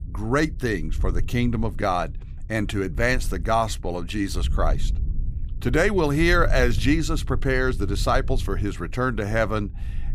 great things for the kingdom of God. And to advance the gospel of Jesus Christ. Today we'll hear as Jesus prepares the disciples for his return to heaven